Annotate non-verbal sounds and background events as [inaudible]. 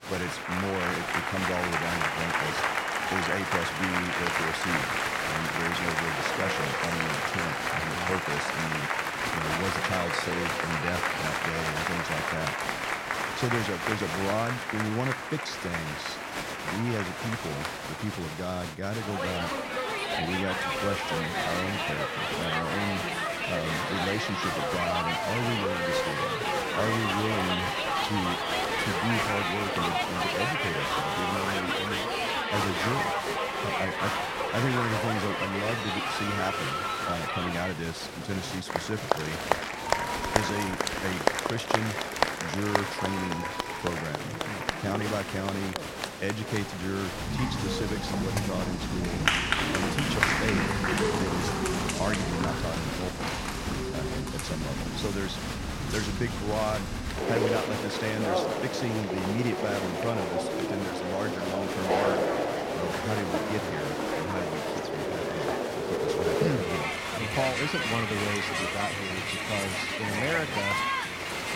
but it's more it, it comes all the way down to the point was is a plus b therefore c and there is no real discussion on the intent and on the mm-hmm. purpose and the you know was a child saved from death that day and things like that so there's a there's a broad when we want to fix things we as a people the people of god got to go back and we got to question our own character and our own um, relationship with God. And are we willing to stand? Are we willing to to do hard work and to, and to educate ourselves even on the on the as a juror? I, I I think one of the things I'd love to see happen uh, coming out of this in Tennessee specifically is a a Christian juror training program, hmm. county by county, educate the juror, teach the civics that wasn't taught in school. And teach a faith that is, arguably, not taught in the pulpit, uh, and, at some level. So there's, there's a big, broad. How do we not let this stand? There's the fixing the immediate battle in front of us, but then there's a larger, long-term arc of how did we get here and how do we keep from happening? You know, keep this from [clears throat] happening again. And yep. Paul isn't one of the ways that we got here because in America,